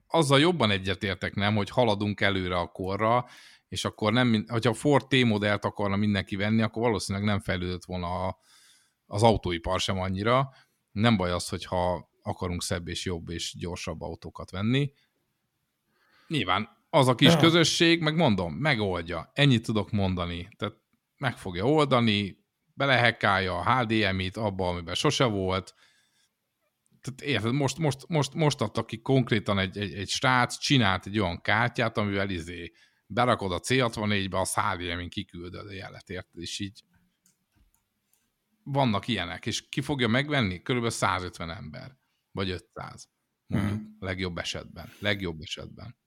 azzal jobban egyetértek, nem, hogy haladunk előre a korra, és akkor nem, hogyha a Ford T-modellt akarna mindenki venni, akkor valószínűleg nem fejlődött volna az autóipar sem annyira. Nem baj az, hogyha akarunk szebb és jobb és gyorsabb autókat venni. Nyilván az a kis ja. közösség, meg mondom, megoldja. Ennyit tudok mondani. Tehát meg fogja oldani, belehekálja a HDMI-t abba, amiben sose volt. Tehát érted, most, most, most, most adtak ki konkrétan egy, egy, egy srác, csinált egy olyan kártyát, amivel izé, berakod a C64-be, három, a szádi, kiküldöd a jelet, És így vannak ilyenek, és ki fogja megvenni? Körülbelül 150 ember, vagy 500. Mondjuk, hmm. a legjobb esetben. Legjobb esetben.